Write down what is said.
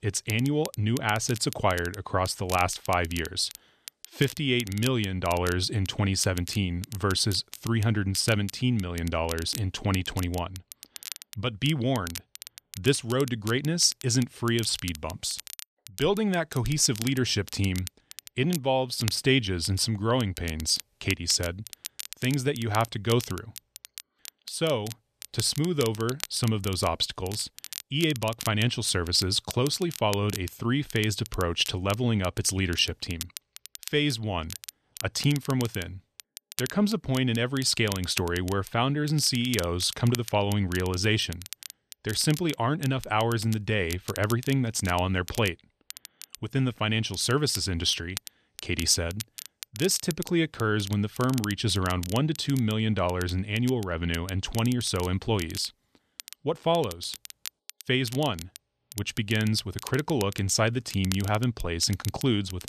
its annual new assets acquired across the last five years $58 million in 2017 versus $317 million in 2021. But be warned this road to greatness isn't free of speed bumps. Building that cohesive leadership team, it involves some stages and some growing pains, Katie said, things that you have to go through. So, to smooth over some of those obstacles, EA Buck Financial Services closely followed a three-phased approach to leveling up its leadership team. Phase one, a team from within. There comes a point in every scaling story where founders and CEOs come to the following realization. There simply aren't enough hours in the day for everything that's now on their plate. Within the financial services industry, Katie said, this typically occurs when the firm reaches around $1 to $2 million in annual revenue and 20 or so employees. What follows? Phase one, which begins with a critical look inside the team you have in place and concludes with